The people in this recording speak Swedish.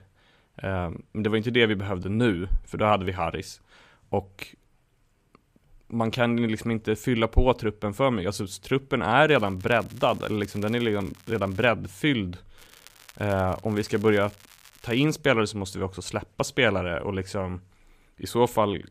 men det var inte det vi behövde nu, för då hade vi Harris Och man kan ju liksom inte fylla på truppen för mycket. Alltså truppen är redan breddad, eller liksom den är liksom redan breddfylld. Uh, om vi ska börja ta in spelare så måste vi också släppa spelare och liksom i så fall